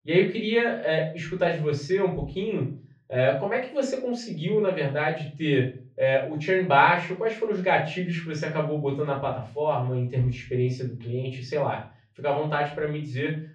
E aí eu queria é, escutar de você um pouquinho: é, como é que você conseguiu, na verdade, ter. É, o churn baixo, quais foram os gatilhos que você acabou botando na plataforma, em termos de experiência do cliente? Sei lá. Fica à vontade para me dizer,